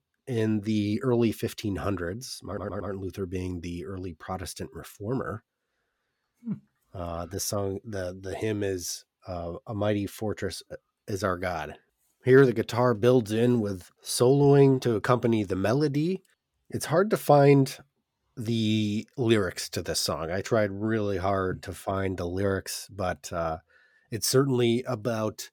in the early fifteen hundreds. Martin Luther being the early Protestant reformer. Hmm. Uh, this song, the the hymn is uh, "A Mighty Fortress." is our god here the guitar builds in with soloing to accompany the melody it's hard to find the lyrics to this song i tried really hard to find the lyrics but uh, it's certainly about